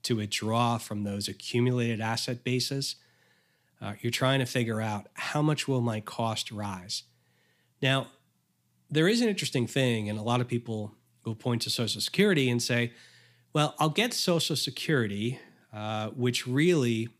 to withdraw from those accumulated asset bases, uh, you're trying to figure out how much will my cost rise. Now. There is an interesting thing, and a lot of people will point to Social Security and say, Well, I'll get Social Security, uh, which really